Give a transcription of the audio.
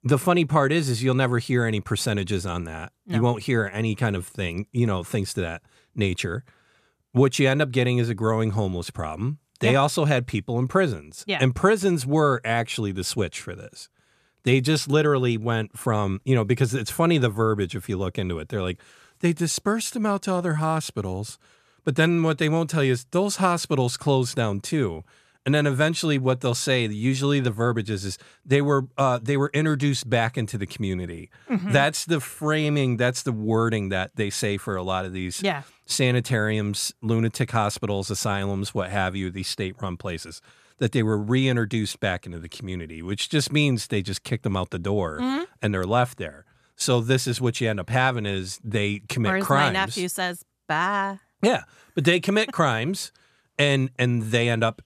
the funny part is, is you'll never hear any percentages on that. No. You won't hear any kind of thing, you know, things to that nature. What you end up getting is a growing homeless problem. They yep. also had people in prisons, yeah. and prisons were actually the switch for this. They just literally went from, you know, because it's funny the verbiage. If you look into it, they're like they dispersed them out to other hospitals, but then what they won't tell you is those hospitals closed down too. And then eventually, what they'll say, usually the verbiage is, is they were uh, they were introduced back into the community." Mm-hmm. That's the framing. That's the wording that they say for a lot of these yeah. sanitariums, lunatic hospitals, asylums, what have you. These state-run places that they were reintroduced back into the community, which just means they just kicked them out the door mm-hmm. and they're left there. So this is what you end up having is they commit or crimes. My nephew says bye. Yeah, but they commit crimes. And, and they end up